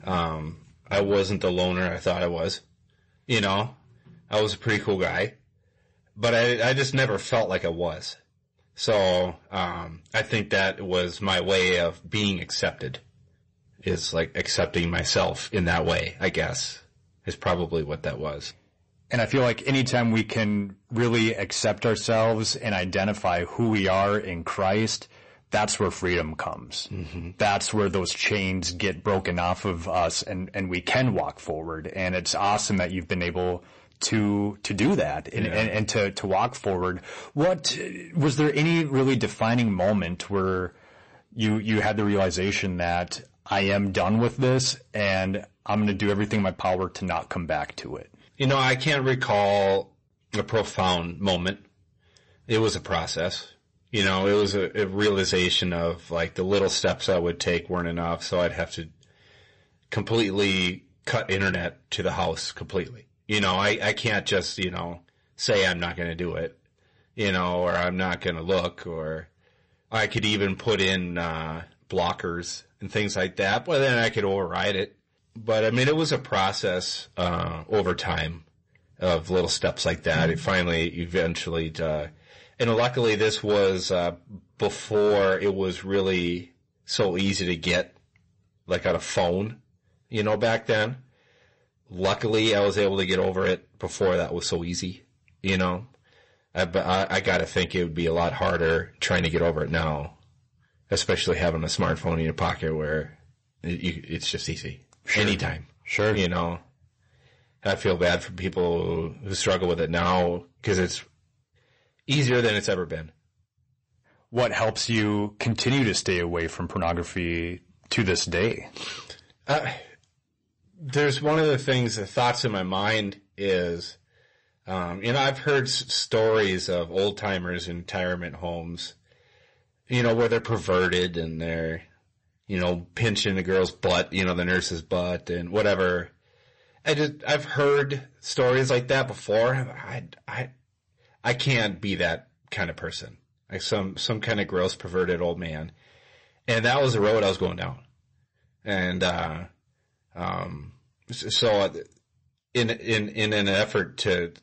I wasn't the loner I thought I was. You know, I was a pretty cool guy, but I, I just never felt like I was. So um, I think that was my way of being accepted, is like accepting myself in that way, I guess, is probably what that was. And I feel like anytime we can really accept ourselves and identify who we are in Christ. That's where freedom comes. Mm-hmm. That's where those chains get broken off of us and, and we can walk forward. And it's awesome that you've been able to to do that and, yeah. and, and to, to walk forward. What was there any really defining moment where you, you had the realization that I am done with this and I'm gonna do everything in my power to not come back to it? You know, I can't recall a profound moment. It was a process. You know, it was a, a realization of like the little steps I would take weren't enough. So I'd have to completely cut internet to the house completely. You know, I, I can't just, you know, say I'm not going to do it, you know, or I'm not going to look. Or I could even put in uh, blockers and things like that, but then I could override it. But I mean, it was a process uh, over time of little steps like that. Mm-hmm. It finally eventually. Uh, and luckily, this was uh, before it was really so easy to get, like on a phone. You know, back then. Luckily, I was able to get over it before that was so easy. You know, but I, I, I got to think it would be a lot harder trying to get over it now, especially having a smartphone in your pocket where it, you, it's just easy sure. anytime. Sure, you know. I feel bad for people who struggle with it now because it's. Easier than it's ever been. What helps you continue to stay away from pornography to this day? Uh, there's one of the things, the thoughts in my mind is um, you know, I've heard stories of old timers in retirement homes, you know, where they're perverted and they're, you know, pinching a girl's butt, you know, the nurse's butt and whatever. I just, I've heard stories like that before. I, I, I can't be that kind of person, like some, some kind of gross perverted old man, and that was the road I was going down. And uh, um, so, so, in in in an effort to